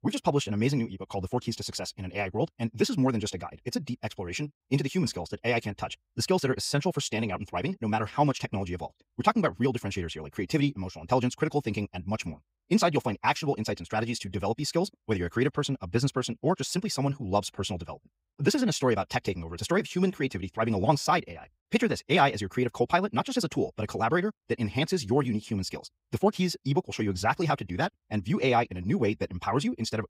We've just published an amazing new ebook called The Four Keys to Success in an AI World. And this is more than just a guide. It's a deep exploration into the human skills that AI can't touch, the skills that are essential for standing out and thriving, no matter how much technology evolves. We're talking about real differentiators here like creativity, emotional intelligence, critical thinking, and much more. Inside, you'll find actionable insights and strategies to develop these skills, whether you're a creative person, a business person, or just simply someone who loves personal development. This isn't a story about tech taking over. It's a story of human creativity thriving alongside AI. Picture this AI as your creative co pilot, not just as a tool, but a collaborator that enhances your unique human skills. The Four Keys eBook will show you exactly how to do that and view AI in a new way that empowers you instead of